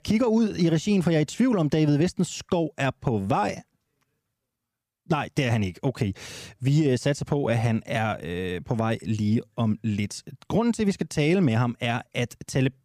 kigger ud i regien, for jeg er i tvivl om, David Vestenskov er på vej. Nej, det er han ikke. Okay. Vi øh, satser på, at han er øh, på vej lige om lidt. Grunden til, at vi skal tale med ham, er, at